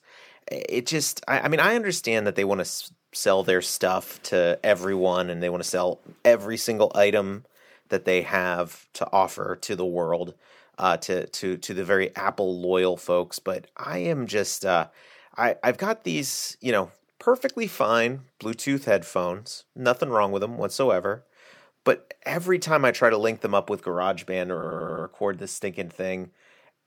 It just—I I, mean—I understand that they want to s- sell their stuff to everyone and they want to sell every single item that they have to offer to the world uh, to to to the very Apple loyal folks. But I am just—I—I've uh, got these, you know. Perfectly fine Bluetooth headphones, nothing wrong with them whatsoever. But every time I try to link them up with GarageBand to record this stinking thing,